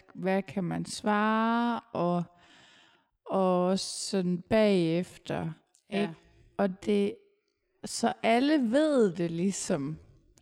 hvad kan man svare, og, og sådan bagefter. Ja. Ikke? Og det Så alle ved det ligesom,